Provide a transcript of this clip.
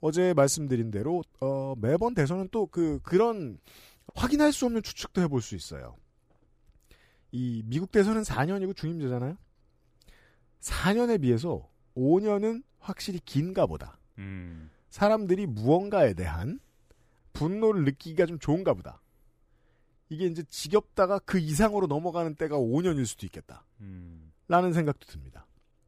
어제 말씀드린 대로 어, 매번 대선은 또그 그런 확인할 수 없는 추측도 해볼 수 있어요. 이, 미국 대선은 4년이고 중임제잖아요? 4년에 비해서 5년은 확실히 긴가 보다. 음. 사람들이 무언가에 대한 분노를 느끼기가 좀 좋은가 보다. 이게 이제 지겹다가 그 이상으로 넘어가는 때가 5년일 수도 있겠다. 음. 라는 생각도 듭니다.